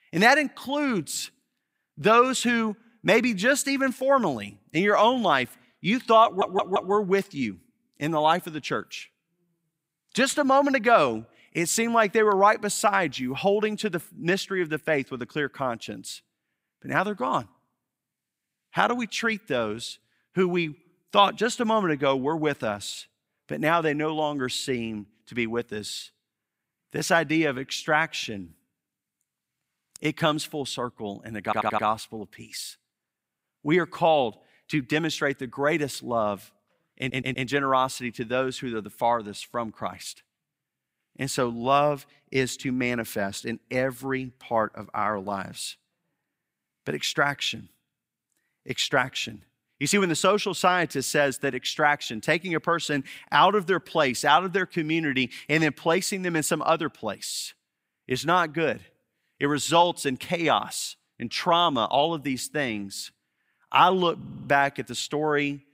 And that includes. Those who maybe just even formally in your own life you thought were with you in the life of the church. Just a moment ago, it seemed like they were right beside you, holding to the mystery of the faith with a clear conscience, but now they're gone. How do we treat those who we thought just a moment ago were with us, but now they no longer seem to be with us? This idea of extraction. It comes full circle in the gospel of peace. We are called to demonstrate the greatest love and generosity to those who are the farthest from Christ. And so, love is to manifest in every part of our lives. But, extraction, extraction. You see, when the social scientist says that extraction, taking a person out of their place, out of their community, and then placing them in some other place, is not good it results in chaos and trauma all of these things i look back at the story